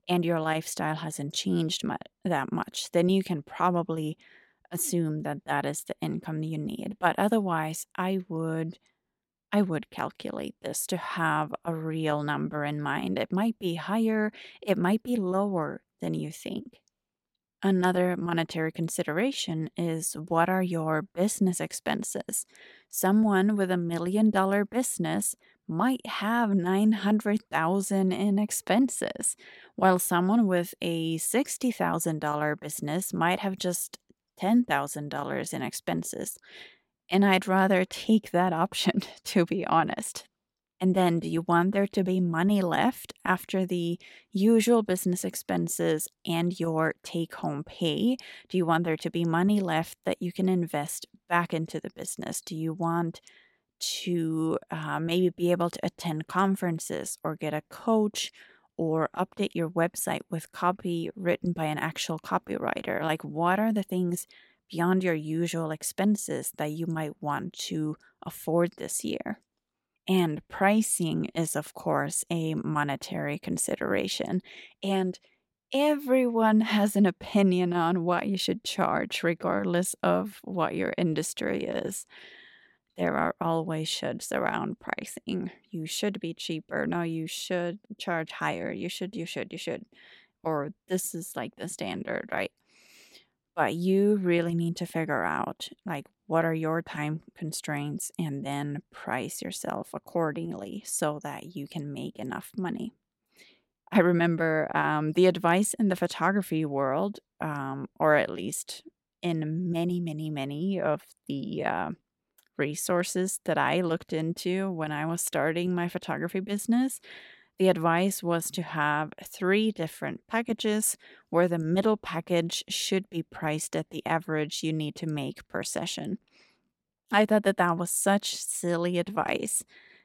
and your lifestyle hasn't changed mu- that much. Then you can probably assume that that is the income you need but otherwise I would I would calculate this to have a real number in mind it might be higher it might be lower than you think another monetary consideration is what are your business expenses someone with a million dollar business might have 900,000 in expenses while someone with a 60,000 dollar business might have just $10,000 in expenses. And I'd rather take that option, to be honest. And then, do you want there to be money left after the usual business expenses and your take home pay? Do you want there to be money left that you can invest back into the business? Do you want to uh, maybe be able to attend conferences or get a coach? Or update your website with copy written by an actual copywriter? Like, what are the things beyond your usual expenses that you might want to afford this year? And pricing is, of course, a monetary consideration. And everyone has an opinion on what you should charge, regardless of what your industry is. There are always shoulds around pricing. You should be cheaper. No, you should charge higher. You should, you should, you should. Or this is like the standard, right? But you really need to figure out, like, what are your time constraints and then price yourself accordingly so that you can make enough money. I remember um, the advice in the photography world, um, or at least in many, many, many of the, uh, Resources that I looked into when I was starting my photography business. The advice was to have three different packages where the middle package should be priced at the average you need to make per session. I thought that that was such silly advice